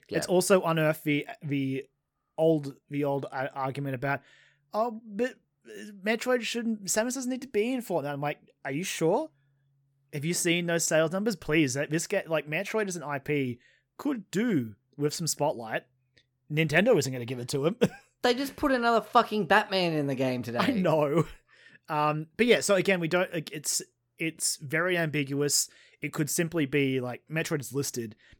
Yeah. It's also unearthed the the old the old uh, argument about oh, but Metroid shouldn't Samus doesn't need to be in Fortnite. And I'm like, are you sure? Have you seen those sales numbers? Please, this get like Metroid as an IP could do with some spotlight. Nintendo isn't going to give it to him. they just put another fucking Batman in the game today. I know. Um, but yeah, so again, we don't. Like, it's it's very ambiguous. It could simply be like Metroid is listed.